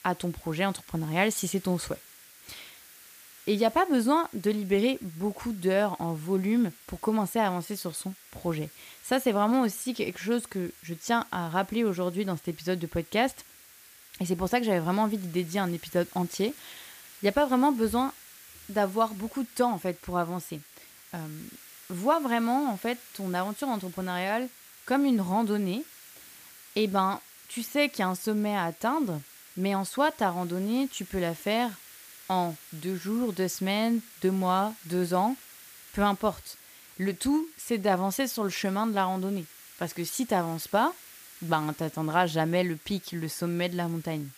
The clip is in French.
à ton projet entrepreneurial si c'est ton souhait. Et il n'y a pas besoin de libérer beaucoup d'heures en volume pour commencer à avancer sur son projet. Ça, c'est vraiment aussi quelque chose que je tiens à rappeler aujourd'hui dans cet épisode de podcast et c'est pour ça que j'avais vraiment envie d'y dédier un épisode entier. Il n'y a pas vraiment besoin d'avoir beaucoup de temps, en fait, pour avancer. Euh, vois vraiment, en fait, ton aventure entrepreneuriale comme une randonnée. Eh ben, tu sais qu'il y a un sommet à atteindre, mais en soi, ta randonnée, tu peux la faire en deux jours, deux semaines, deux mois, deux ans, peu importe. Le tout, c'est d'avancer sur le chemin de la randonnée. Parce que si tu n'avances pas, ben, tu n'atteindras jamais le pic, le sommet de la montagne.